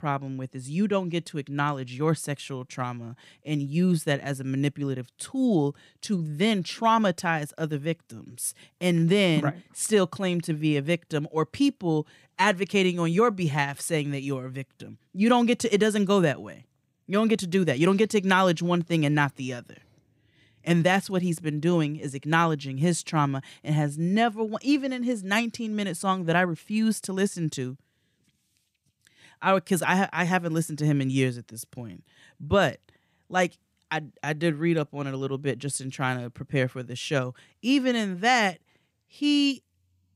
with is you don't get to acknowledge your sexual trauma and use that as a manipulative tool to then traumatize other victims and then right. still claim to be a victim or people advocating on your behalf saying that you're a victim you don't get to it doesn't go that way you don't get to do that you don't get to acknowledge one thing and not the other and that's what he's been doing is acknowledging his trauma and has never even in his 19 minute song that i refuse to listen to i because I, I haven't listened to him in years at this point but like I, I did read up on it a little bit just in trying to prepare for the show even in that he